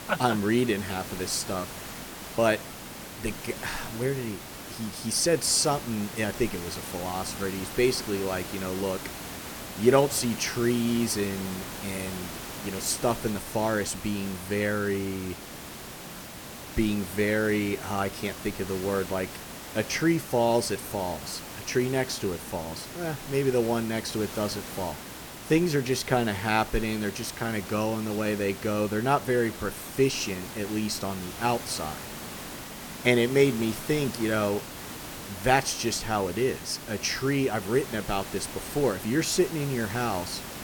I'm reading half of this stuff but the where did he he, he said something i think it was a philosopher and he's basically like you know look you don't see trees and and you know stuff in the forest being very being very oh, i can't think of the word like a tree falls, it falls. A tree next to it falls. Eh, maybe the one next to it doesn't fall. Things are just kind of happening. They're just kind of going the way they go. They're not very proficient, at least on the outside. And it made me think, you know, that's just how it is. A tree, I've written about this before. If you're sitting in your house,